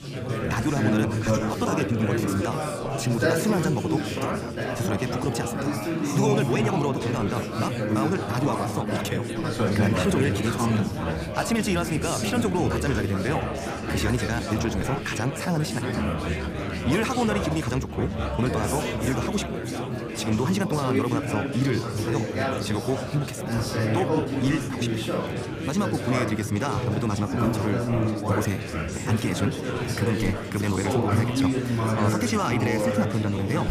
라디오를 하고 온 날은 아주 떳떳하게 빈둥거릴 수 있습니다. 친구들과 술한잔 먹어도 떳떳합니다. 스스로에게 부끄럽지 않습니다. 누가 오늘 뭐 했냐고 물어봐도 당당합니다. 나? 아, 오늘 라디오 하고 왔어. 이렇게 해요. 그날은 하루 종일 기분이 좋습니다. 아침 일찍 일어났으니까 필연적으로 낮잠을 자게 되는데요. 그 시간이 제가 일주일 중에서 가장 사랑하는 시간입니다. 일을 하고 온 날이 기분이 가장 좋고, 돈을 떠나서 일을 더 하고 싶고, 지금도 한 시간 동안 여러분 앞에서 일을 했는데요. 즐겁고 행복했습니다. 또, 일하고 싶네요. 마지막 곡 보내 드리겠습니다. 아무래도 마지막 곡은 저를 어 이곳에 에, 앉게 해준 에, 그분께 그분의 노래를 선곡을 해야겠죠. 어 서태지와 아이들의 슬픈 아픔이란 노래인데요.